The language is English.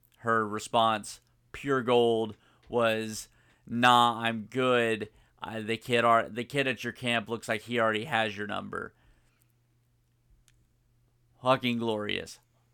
her response, pure gold, was nah, I'm good. I, the kid are the kid at your camp looks like he already has your number. Fucking glorious.